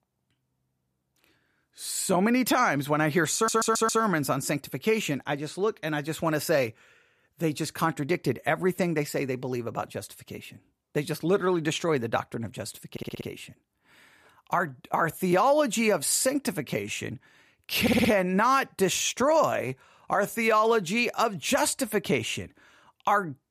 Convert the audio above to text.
So many times when I hear sermons on sanctification, I just look and I just want to say they just contradicted everything they say they believe about justification. They just literally destroy the doctrine of justification. Our, our theology of sanctification cannot destroy our theology of justification. Our